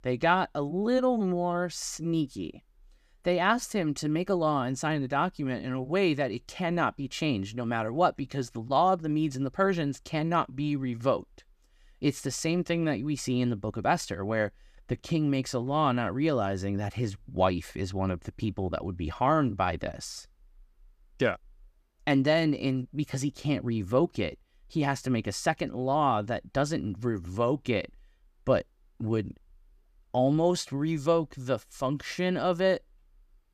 they got a little more sneaky. They asked him to make a law and sign the document in a way that it cannot be changed no matter what, because the law of the Medes and the Persians cannot be revoked. It's the same thing that we see in the Book of Esther, where the king makes a law not realizing that his wife is one of the people that would be harmed by this. Yeah. And then in because he can't revoke it, he has to make a second law that doesn't revoke it, but would almost revoke the function of it.